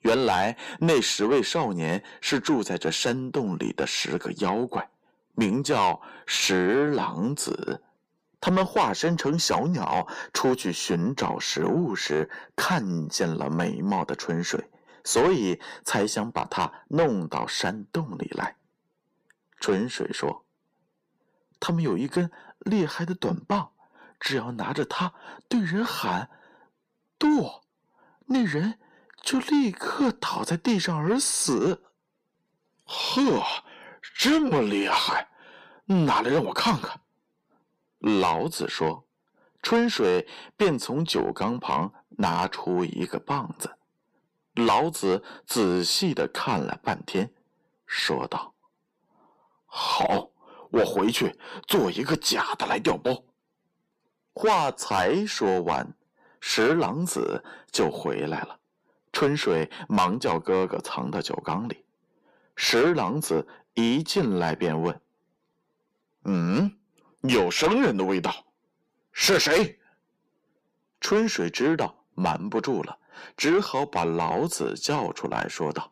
原来，那十位少年是住在这山洞里的十个妖怪，名叫十郎子。他们化身成小鸟出去寻找食物时，看见了美貌的春水，所以才想把它弄到山洞里来。春水说：“他们有一根厉害的短棒，只要拿着它对人喊‘剁’，那人就立刻倒在地上而死。”呵，这么厉害，拿来让我看看。老子说：“春水便从酒缸旁拿出一个棒子。”老子仔细的看了半天，说道：“好，我回去做一个假的来调包。”话才说完，石郎子就回来了。春水忙叫哥哥藏到酒缸里。石郎子一进来便问：“嗯？”有生人的味道，是谁？春水知道瞒不住了，只好把老子叫出来说道